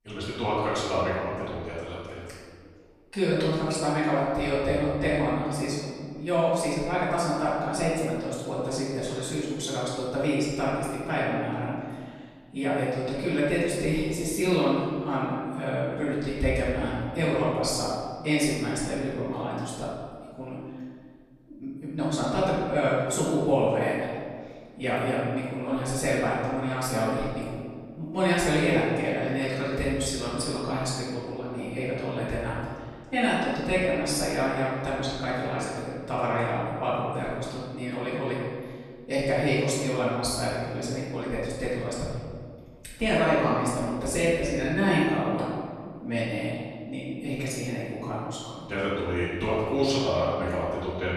Ilmeisesti 1200 megawattituntia tällä hetkellä. Kyllä, 1200 megawattia jo tehon, tehona, siis joo, siis aika tasan tarkkaan 17 vuotta sitten, se oli syyskuussa 2005, tarkistin päivämäärän ja, ja tuota, kyllä tietysti siis silloinhan ö, ryhdyttiin tekemään Euroopassa ensimmäistä ydinvoimalaitosta, niin kun, no sanotaan, että ö, sukupolveen ja, ja niin kun olihan se selvää, että moni asia, oli, niin kun, moni asia oli eläkkeellä, eli ne, jotka oli tehnyt silloin, silloin 80-luvulla, niin eivät olleet enää enää tekemässä ja tämmöiset kaikenlaiset tavara- ja palveluverkostot niin oli, oli ehkä heikosti olemassa eli kyllä se oli tietysti tietynlaista tien raivaamista, mutta se että siinä näin kauan menee niin ehkä siihen ei kukaan uskonut. Sieltä tuli 1600 megawattituntia